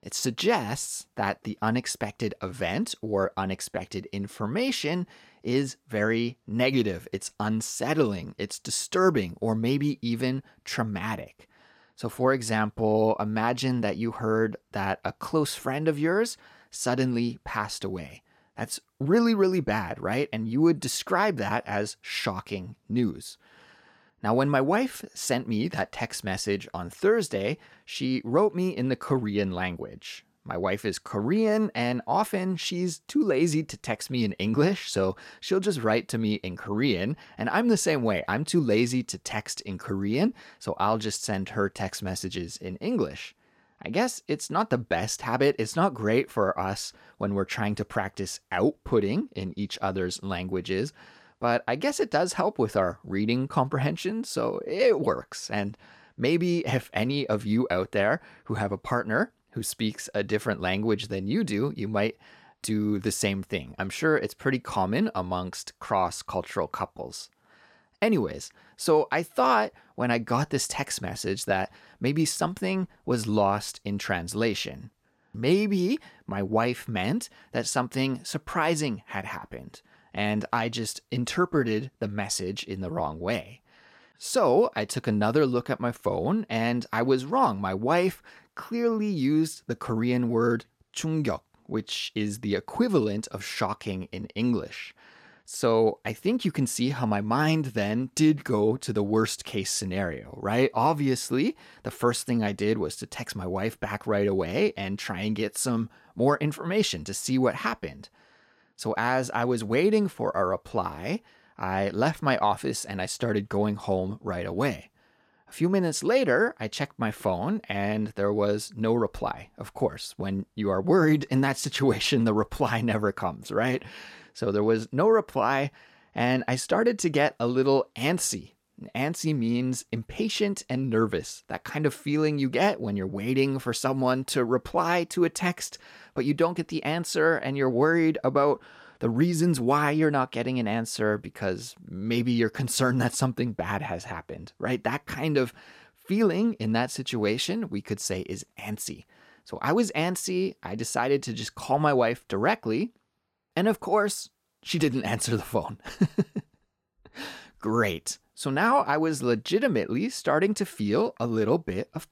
It suggests that the unexpected event or unexpected information is very negative. It's unsettling, it's disturbing, or maybe even traumatic. So, for example, imagine that you heard that a close friend of yours suddenly passed away. That's really, really bad, right? And you would describe that as shocking news. Now, when my wife sent me that text message on Thursday, she wrote me in the Korean language. My wife is Korean and often she's too lazy to text me in English, so she'll just write to me in Korean. And I'm the same way. I'm too lazy to text in Korean, so I'll just send her text messages in English. I guess it's not the best habit. It's not great for us when we're trying to practice outputting in each other's languages. But I guess it does help with our reading comprehension, so it works. And maybe if any of you out there who have a partner who speaks a different language than you do, you might do the same thing. I'm sure it's pretty common amongst cross cultural couples. Anyways, so I thought when I got this text message that maybe something was lost in translation. Maybe my wife meant that something surprising had happened. And I just interpreted the message in the wrong way. So I took another look at my phone and I was wrong. My wife clearly used the Korean word chungyok, which is the equivalent of shocking in English. So I think you can see how my mind then did go to the worst case scenario, right? Obviously, the first thing I did was to text my wife back right away and try and get some more information to see what happened. So, as I was waiting for a reply, I left my office and I started going home right away. A few minutes later, I checked my phone and there was no reply. Of course, when you are worried in that situation, the reply never comes, right? So, there was no reply and I started to get a little antsy. And antsy means impatient and nervous. That kind of feeling you get when you're waiting for someone to reply to a text, but you don't get the answer and you're worried about the reasons why you're not getting an answer because maybe you're concerned that something bad has happened, right? That kind of feeling in that situation we could say is antsy. So I was antsy, I decided to just call my wife directly, and of course, she didn't answer the phone. Great. So now I was legitimately starting to feel a little bit of